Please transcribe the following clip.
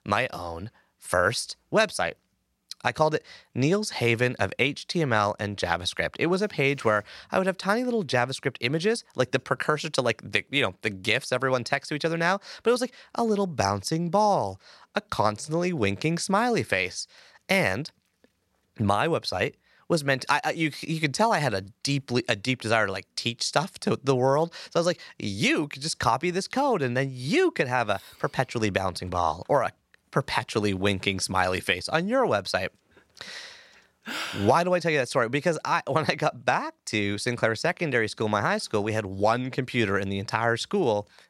my own first website i called it neil's haven of html and javascript it was a page where i would have tiny little javascript images like the precursor to like the you know the gifs everyone texts to each other now but it was like a little bouncing ball a constantly winking smiley face and my website was meant I, you, you could tell I had a deeply a deep desire to like teach stuff to the world. So I was like, you could just copy this code and then you could have a perpetually bouncing ball or a perpetually winking smiley face on your website. Why do I tell you that story? Because I, when I got back to Sinclair Secondary School, my high school, we had one computer in the entire school